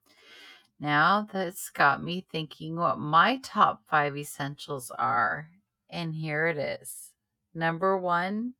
now that's got me thinking what my top five essentials are and here it is number one